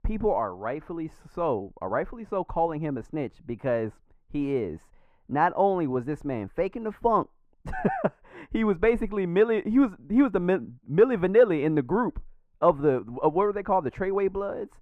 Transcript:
people are rightfully so, are rightfully so calling him a snitch because he is not only was this man faking the funk, he was basically Millie, he was he was the Millie milli- Vanilli in the group of the of what were they called the Trayway Bloods?